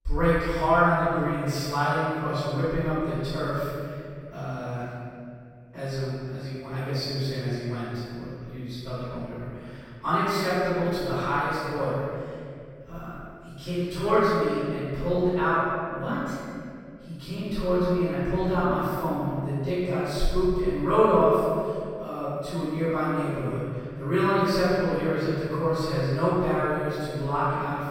braked hard on the green, sliding across, ripping up the turf, uh, as a, as he went, I guess you were saying as he went, or you spelled that wrong, whatever, unacceptable to the highest order, uh, he came towards me and pulled out, what? He came towards me, and I pulled out my phone. The dick got spooked and rode off uh, to a nearby neighborhood. The real unacceptable here is that the course has no barriers to block out